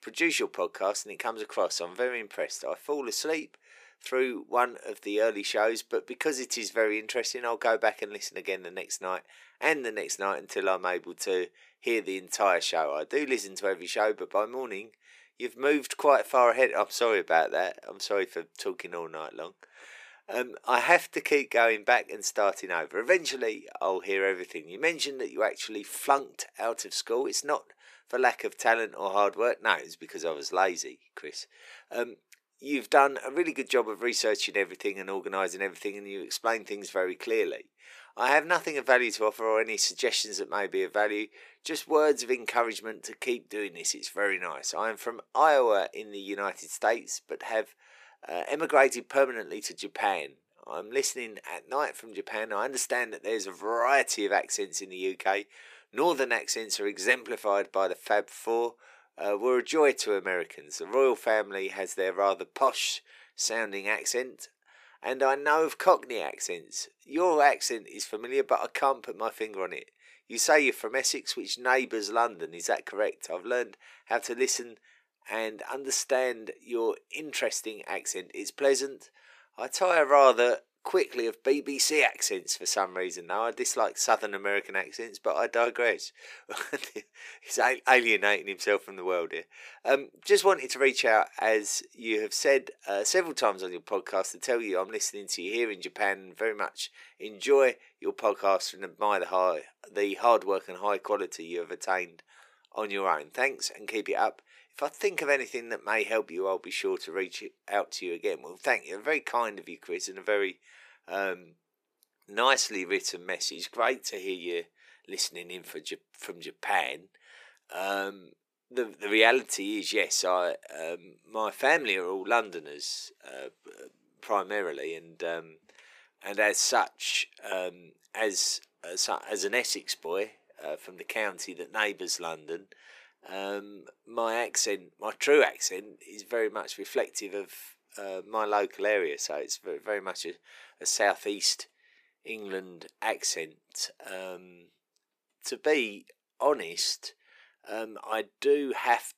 produce your podcast, and it comes across. I'm very impressed. I fall asleep through one of the early shows but because it is very interesting i'll go back and listen again the next night and the next night until i'm able to hear the entire show i do listen to every show but by morning you've moved quite far ahead i'm sorry about that i'm sorry for talking all night long um i have to keep going back and starting over eventually i'll hear everything you mentioned that you actually flunked out of school it's not for lack of talent or hard work no it's because i was lazy chris um You've done a really good job of researching everything and organizing everything, and you explain things very clearly. I have nothing of value to offer or any suggestions that may be of value, just words of encouragement to keep doing this. It's very nice. I am from Iowa in the United States, but have uh, emigrated permanently to Japan. I'm listening at night from Japan. I understand that there's a variety of accents in the UK. Northern accents are exemplified by the Fab Four. Uh, were a joy to americans the royal family has their rather posh sounding accent and i know of cockney accents your accent is familiar but i can't put my finger on it you say you're from essex which neighbours london is that correct i've learned how to listen and understand your interesting accent it's pleasant i tire rather. Quickly, of BBC accents for some reason, though no, I dislike southern American accents, but I digress, he's alienating himself from the world here. Um, just wanted to reach out as you have said uh, several times on your podcast to tell you I'm listening to you here in Japan. Very much enjoy your podcast and admire the high, the hard work and high quality you have attained on your own. Thanks and keep it up. If I think of anything that may help you, I'll be sure to reach out to you again. Well, thank you. Very kind of you, Chris, and a very um, nicely written message. Great to hear you listening in for J- from Japan. Um, the the reality is, yes, I um, my family are all Londoners uh, primarily, and um, and as such, um, as, as as an Essex boy uh, from the county that neighbours London. Um, my accent, my true accent, is very much reflective of uh, my local area. So it's very much a, a South East England accent. Um, to be honest, um, I do have